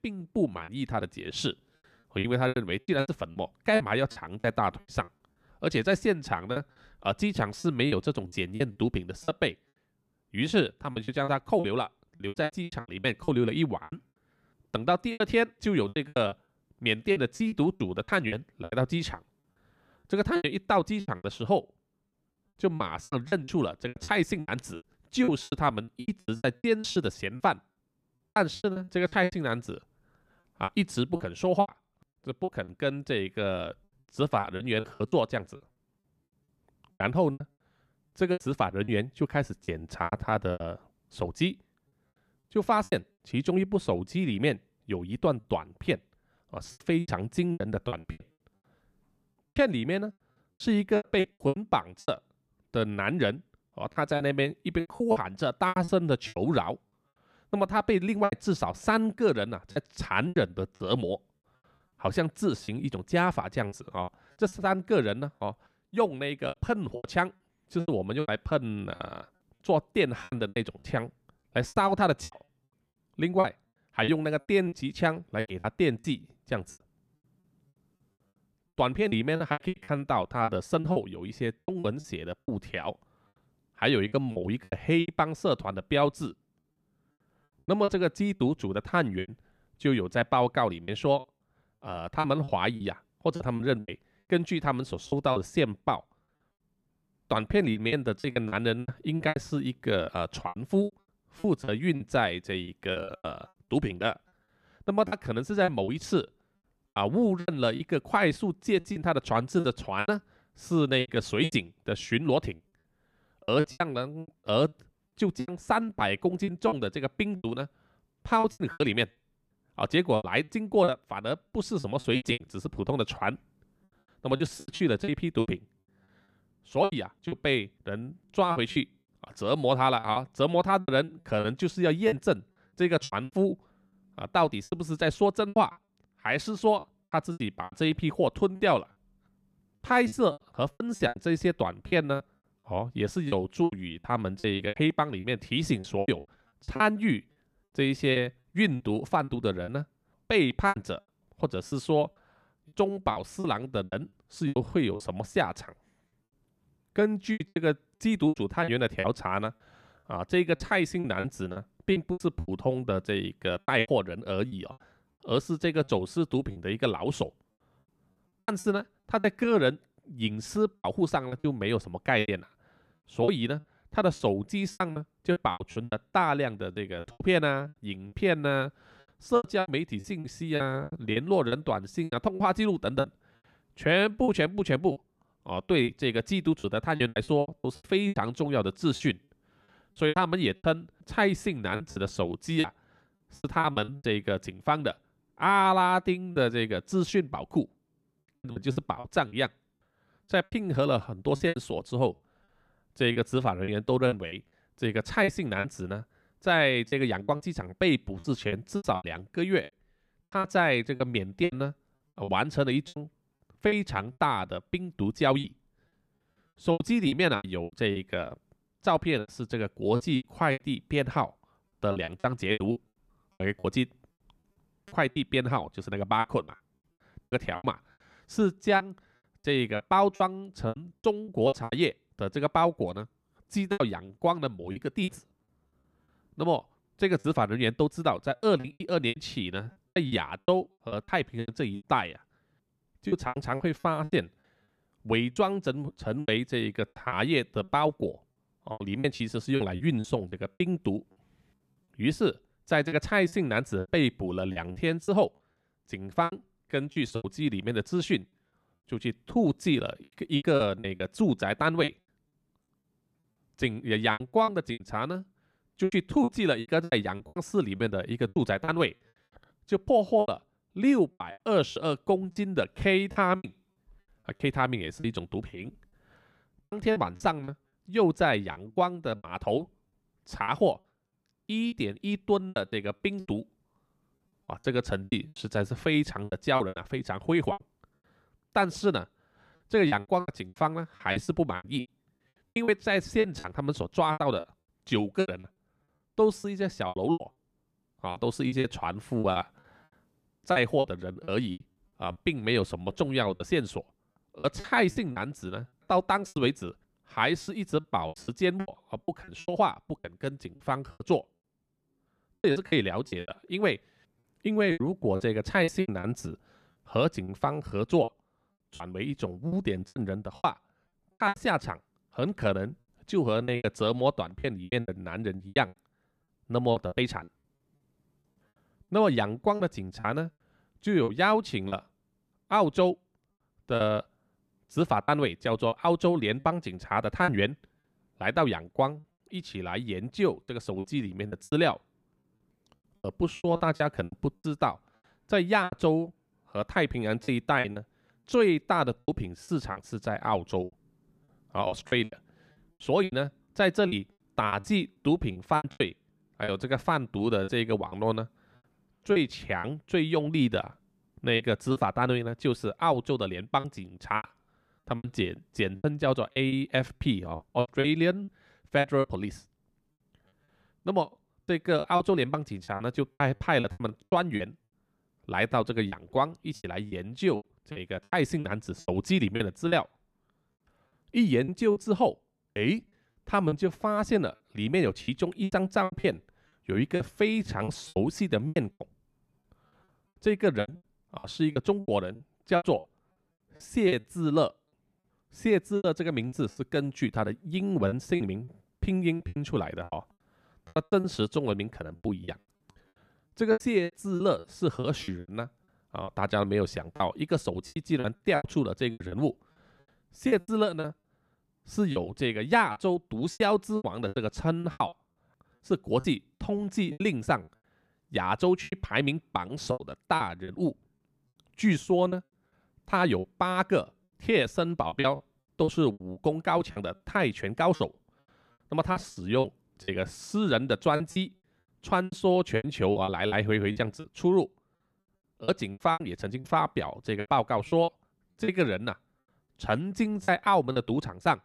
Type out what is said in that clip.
并不满意他的解释，因为他认为既然是粉末，干嘛要藏在大腿上？而且在现场呢，啊、呃，机场是没有这种检验毒品的设备，于是他们就将他扣留了，留在机场里面扣留了一晚。等到第二天，就有这个缅甸的缉毒组的探员来到机场。这个探员一到机场的时候，就马上认出了这个蔡姓男子就是他们一直在监视的嫌犯。但是呢，这个蔡姓男子啊一直不肯说话，就不肯跟这个执法人员合作这样子。然后呢，这个执法人员就开始检查他的手机。就发现其中一部手机里面有一段短片，啊，是非常惊人的短片。片里面呢是一个被捆绑着的男人，啊，他在那边一边哭喊着，大声的求饶。那么他被另外至少三个人呢、啊、在残忍的折磨，好像自行一种加法这样子啊。这三个人呢，哦、啊，用那个喷火枪，就是我们用来喷啊做电焊的那种枪。来烧他的脚，另外还用那个电击枪来给他电击，这样子。短片里面呢，还可以看到他的身后有一些中文写的布条，还有一个某一个黑帮社团的标志。那么这个缉毒组的探员就有在报告里面说，呃，他们怀疑啊，或者他们认为，根据他们所收到的线报，短片里面的这个男人呢，应该是一个呃船夫。负责运载这一个呃毒品的，那么他可能是在某一次啊误认了一个快速接近他的船只的船呢是那个水警的巡逻艇，而将人而就将三百公斤重的这个冰毒呢抛进河里面啊，结果来经过的反而不是什么水警，只是普通的船，那么就失去了这一批毒品，所以啊就被人抓回去。啊，折磨他了啊！折磨他的人可能就是要验证这个船夫啊，到底是不是在说真话，还是说他自己把这一批货吞掉了？拍摄和分享这些短片呢，哦，也是有助于他们这一个黑帮里面提醒所有参与这一些运毒贩毒的人呢，背叛者或者是说中饱私囊的人是有会有什么下场？根据这个缉毒组探员的调查呢，啊，这个蔡姓男子呢，并不是普通的这个带货人而已哦，而是这个走私毒品的一个老手。但是呢，他在个人隐私保护上呢，就没有什么概念了。所以呢，他的手机上呢，就保存了大量的这个图片啊、影片啊、社交媒体信息啊、联络人短信啊、通话记录等等，全部、全部、全部。哦，对这个缉毒组的探员来说都是非常重要的资讯，所以他们也称蔡姓男子的手机啊，是他们这个警方的阿拉丁的这个资讯宝库，根本就是宝藏一样。在拼合了很多线索之后，这个执法人员都认为这个蔡姓男子呢，在这个仰光机场被捕之前至少两个月，他在这个缅甸呢、呃、完成了一宗。非常大的冰毒交易，手机里面呢、啊，有这个照片呢、啊，是这个国际快递编号的两张截图。o 国际快递编号就是那个 barcode 嘛，那个条码是将这个包装成中国茶叶的这个包裹呢，寄到仰光的某一个地址。那么这个执法人员都知道，在二零一二年起呢，在亚洲和太平洋这一带呀、啊。就常常会发现，伪装成成为这一个茶叶的包裹哦，里面其实是用来运送这个冰毒。于是，在这个蔡姓男子被捕了两天之后，警方根据手机里面的资讯，就去突击了一个一个那个住宅单位。警也阳光的警察呢，就去突击了一个在阳光市里面的一个住宅单位，就破获了。六百二十二公斤的 K 他命啊，K 他命也是一种毒品。当天晚上呢，又在阳光的码头查获一点一吨的这个冰毒，哇、啊，这个成绩实在是非常的骄人啊，非常辉煌。但是呢，这个阳光的警方呢还是不满意，因为在现场他们所抓到的九个人呢、啊，都是一些小喽啰啊，都是一些船夫啊。载货的人而已啊，并没有什么重要的线索。而蔡姓男子呢，到当时为止还是一直保持缄默，而、啊、不肯说话，不肯跟警方合作。这也是可以了解的，因为，因为如果这个蔡姓男子和警方合作，转为一种污点证人的话，他的下场很可能就和那个折磨短片里面的男人一样，那么的悲惨。那么阳光的警察呢？就有邀请了澳洲的执法单位，叫做澳洲联邦警察的探员，来到阳光一起来研究这个手机里面的资料。呃，不说大家可能不知道，在亚洲和太平洋这一带呢，最大的毒品市场是在澳洲啊，Australia。所以呢，在这里打击毒品犯罪，还有这个贩毒的这个网络呢。最强、最用力的那个执法单位呢，就是澳洲的联邦警察，他们简简称叫做 AFP 哦，Australian Federal Police。那么这个澳洲联邦警察呢，就派派了他们专员来到这个仰光，一起来研究这个蔡姓男子手机里面的资料。一研究之后，诶，他们就发现了里面有其中一张照片，有一个非常熟悉的面孔。这个人啊，是一个中国人，叫做谢志乐。谢志乐这个名字是根据他的英文姓名拼音拼出来的哈、哦，他的真实中文名可能不一样。这个谢志乐是何许人呢？啊，大家没有想到，一个手机竟然调出了这个人物。谢志乐呢，是有这个亚洲毒枭之王的这个称号，是国际通缉令上。亚洲区排名榜首的大人物，据说呢，他有八个贴身保镖，都是武功高强的泰拳高手。那么他使用这个私人的专机穿梭全球啊，来来回回这样子出入。而警方也曾经发表这个报告说，这个人呐、啊，曾经在澳门的赌场上